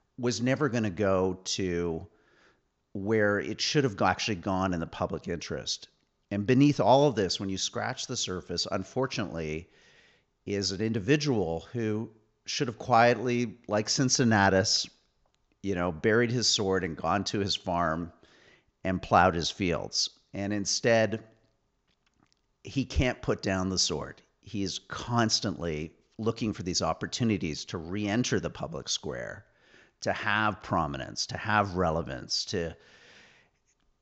was never gonna go to where it should have actually gone in the public interest. And beneath all of this, when you scratch the surface, unfortunately, is an individual who should have quietly, like Cincinnatus, you know, buried his sword and gone to his farm and plowed his fields. And instead, he can't put down the sword. He is constantly looking for these opportunities to re-enter the public square. To have prominence, to have relevance, to,